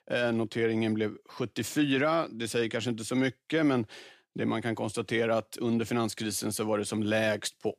noteringen blev 74. Det säger kanske inte så mycket, men det man kan konstatera att under finanskrisen så var det som lägst på